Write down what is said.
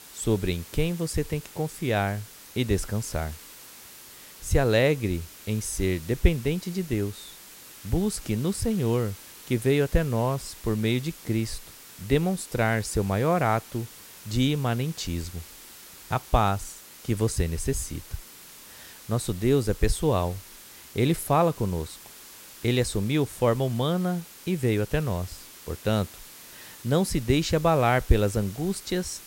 sobre em quem você tem que confiar e descansar se alegre em ser dependente de Deus busque no Senhor que veio até nós por meio de Cristo demonstrar seu maior ato de imanentismo a paz que você necessita nosso Deus é pessoal, Ele fala conosco, Ele assumiu forma humana e veio até nós. Portanto, não se deixe abalar pelas angústias